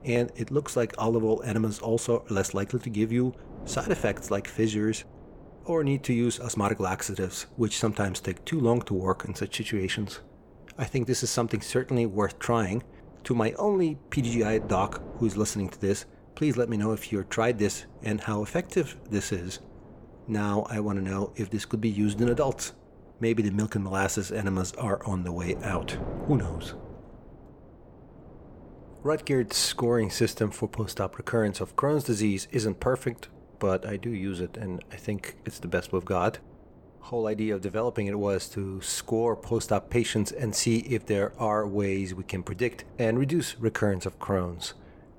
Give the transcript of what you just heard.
And it looks like olive oil enemas also are less likely to give you side effects like fissures or need to use osmotic laxatives, which sometimes take too long to work in such situations. I think this is something certainly worth trying. To my only PGI doc who is listening to this, please let me know if you've tried this and how effective this is. Now I want to know if this could be used in adults. Maybe the milk and molasses enemas are on the way out. Who knows? Rutgeerts scoring system for post-op recurrence of Crohn's disease isn't perfect, but I do use it, and I think it's the best we've got. Whole idea of developing it was to score post-op patients and see if there are ways we can predict and reduce recurrence of Crohn's.